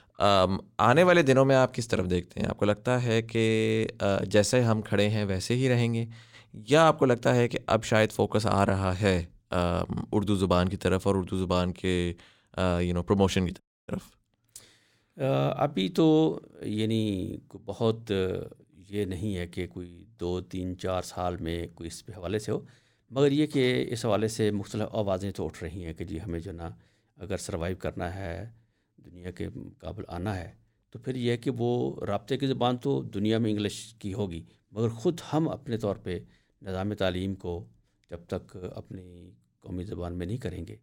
آنے والے دنوں میں آپ کس طرف دیکھتے ہیں آپ کو لگتا ہے کہ جیسے ہم کھڑے ہیں ویسے ہی رہیں گے یا آپ کو لگتا ہے کہ اب شاید فوکس آ رہا ہے اردو زبان کی طرف اور اردو زبان کے یو نو پروموشن کی طرف ابھی تو یعنی بہت یہ نہیں ہے کہ کوئی دو تین چار سال میں کوئی اس حوالے سے ہو مگر یہ کہ اس حوالے سے مختلف آوازیں تو اٹھ رہی ہیں کہ جی ہمیں جو نا اگر سروائیو کرنا ہے دنیا کے قابل آنا ہے تو پھر یہ کہ وہ رابطے کی زبان تو دنیا میں انگلش کی ہوگی مگر خود ہم اپنے طور پہ نظام تعلیم کو جب تک اپنی قومی زبان میں نہیں کریں گے